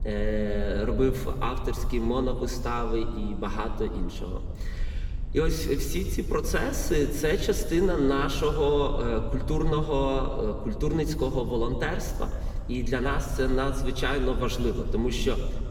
робив авторські моновистави і багато іншого. І ось всі ці процеси це частина нашого культурного, культурницького волонтерства. І для нас це надзвичайно важливо, тому що